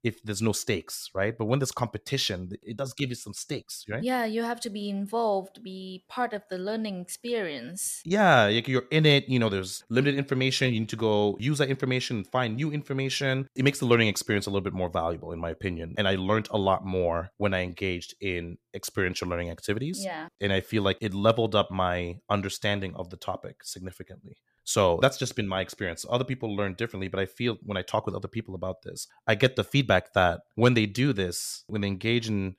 If there's no stakes, right? But when there's competition, it does give you some stakes, right? Yeah, you have to be involved, be part of the learning experience. Yeah, you're in it. You know, there's limited information. You need to go use that information, and find new information. It makes the learning experience a little bit more valuable, in my opinion. And I learned a lot more when I engaged in experiential learning activities. Yeah, and I feel like it leveled up my understanding of the topic significantly. So that's just been my experience. Other people learn differently, but I feel when I talk with other people about this, I get the feedback that when they do this, when they engage in